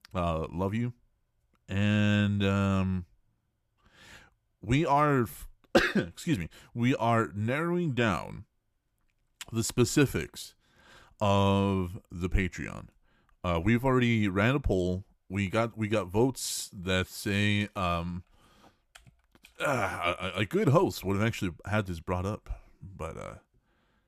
Uh, love you. And, um, we are, excuse me, we are narrowing down the specifics of the Patreon. Uh, we've already ran a poll. We got, we got votes that say, um, uh, a, a good host would have actually had this brought up, but, uh,